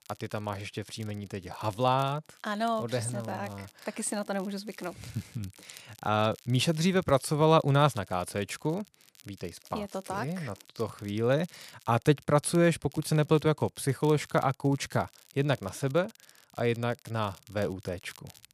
A ty tam máš ještě příjmení teď Havlát. Ano, Odehnalová. přesně tak. Taky si na to nemůžu zvyknout. a Míša dříve pracovala u nás na KCčku. Vítej zpátky je to tak? na tuto chvíli. A teď pracuješ, pokud se nepletu, jako psycholožka a koučka. Jednak na sebe a jednak na VUTčku.